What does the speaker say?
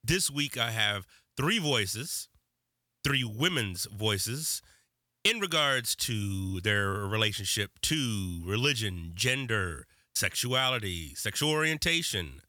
This week, I have three voices. Three women's voices in regards to their relationship to religion, gender, sexuality, sexual orientation,